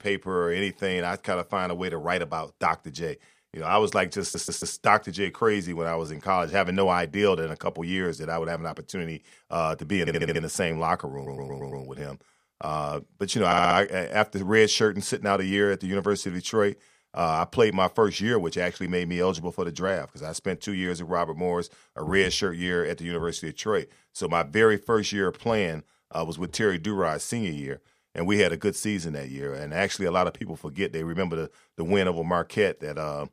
or anything, I'd kind of find a way to write about Dr. J. You know, I was like just Dr. J crazy when I was in college, having no idea that in a couple years that I would have an opportunity uh, to be in the same locker room with him. Uh, but, you know, I, I, after red shirt and sitting out a year at the University of Detroit, uh, I played my first year, which actually made me eligible for the draft because I spent two years at Robert Morris, a red shirt year at the University of Detroit. So, my very first year of playing uh, was with Terry Duroy's senior year, and we had a good season that year. And actually, a lot of people forget they remember the, the win over Marquette that uh,